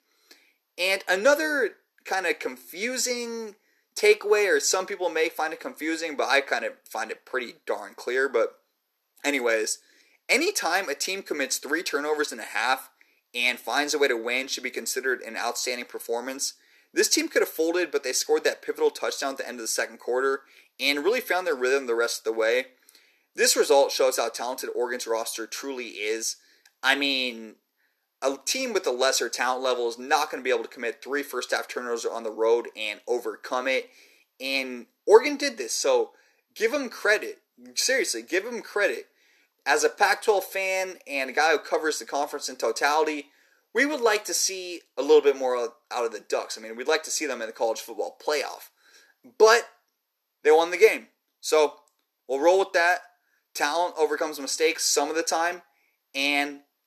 And another kind of confusing takeaway, or some people may find it confusing, but I kind of find it pretty darn clear. But, anyways. Any time a team commits three turnovers in a half and finds a way to win should be considered an outstanding performance. This team could have folded, but they scored that pivotal touchdown at the end of the second quarter and really found their rhythm the rest of the way. This result shows how talented Oregon's roster truly is. I mean, a team with a lesser talent level is not going to be able to commit three first half turnovers on the road and overcome it. And Oregon did this, so give them credit. Seriously, give them credit. As a Pac-12 fan and a guy who covers the conference in totality, we would like to see a little bit more out of the ducks. I mean, we'd like to see them in the college football playoff. But they won the game. So we'll roll with that. Talent overcomes mistakes some of the time. And